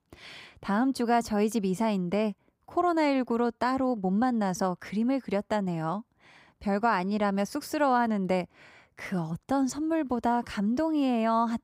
다음 주가 저희 집 이사인데 코로나19로 따로 못 만나서 그림을 그렸다네요. 별거 아니라며 쑥스러워 하는데, 그 어떤 선물보다 감동이에요.